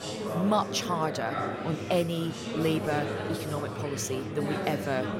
much harder on any labour economic policy than we ever